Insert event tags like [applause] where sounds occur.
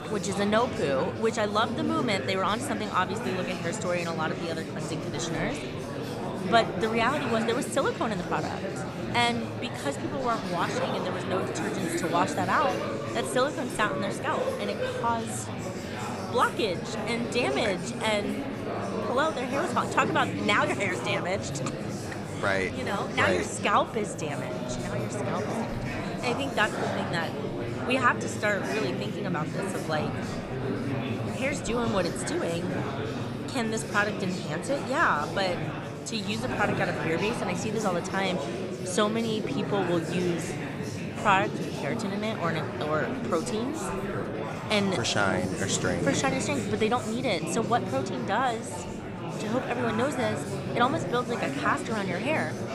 which is a no poo, which I love the movement. They were onto something, obviously, look at Hair Story and a lot of the other cleansing conditioners. But the reality was, there was silicone in the product. And because people weren't washing and there was no detergents to wash that out, that silicone sat on their scalp and it caused blockage and damage. Right. And hello, their hair was falling. Talk about now your hair's damaged. [laughs] Right, you know, now right. your scalp is damaged. Now your scalp is damaged. And I think that's the thing that we have to start really thinking about this. Of like, your hair's doing what it's doing. Can this product enhance it? Yeah, but to use a product out of fear base, and I see this all the time. So many people will use products with keratin in it or in a, or proteins, and for shine or strength. For shine or strength, but they don't need it. So what protein does? Which I hope everyone knows this, it almost builds like a cast around your hair.